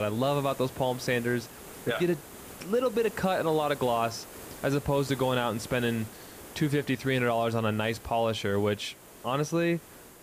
I love about those palm sanders. Yeah. Get a little bit of cut and a lot of gloss as opposed to going out and spending $250, $300 on a nice polisher, which honestly